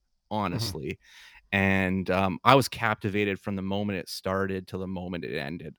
honestly. Mm-hmm. And um, I was captivated from the moment it started to the moment it ended.